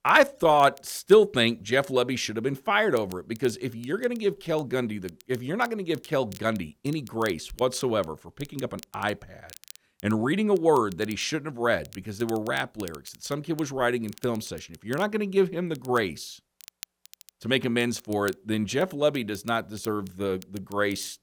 i thought still think jeff levy should have been fired over it because if you're going to give kel gundy the if you're not going to give kel gundy any grace whatsoever for picking up an ipad and reading a word that he shouldn't have read because they were rap lyrics that some kid was writing in film session if you're not going to give him the grace to make amends for it then jeff levy does not deserve the the grace